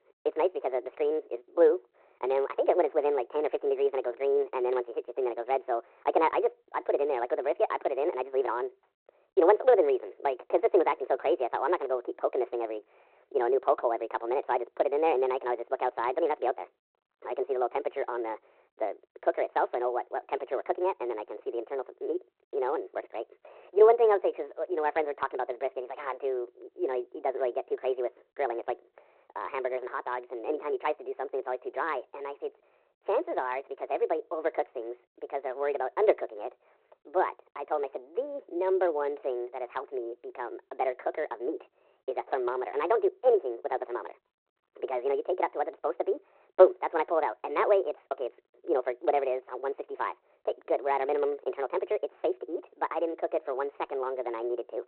it's nice because uh, the screen is blue and then i think when it's within like 10 or 15 degrees then it goes green and then once you hit your thing then it goes red so i can have i just i put it in there like with the brisket i put it in and i just leave it on you know, once within reason, like because this thing was acting so crazy, I thought, well, I'm not gonna go keep poking this thing every, you know, a new poke hole every couple of minutes. So I just put it in there, and then I can always just look outside. Don't even have to be out there. I can see the little temperature on the the cooker itself, so I know what what temperature we're cooking at, and then I can see the internal th- meat, you know, and works great. You know, one thing I would say because you know our friends were talking about this brisket. And he's like, ah, I'm too, you know, he he doesn't really get too crazy with grilling. It's like. Uh, hamburgers and hot dogs and anytime he tries to do something it's always too dry and I said chances are it's because everybody overcooks things because they're worried about undercooking it but I told him I said the number one thing that has helped me become a better cooker of meat is a thermometer and I don't do anything without the thermometer because you know you take it up to what it's supposed to be boom that's when I pull it out and that way it's okay it's you know for whatever it is 165 okay good we're at our minimum internal temperature it's safe to eat but i didn't cook it for one second longer than i needed to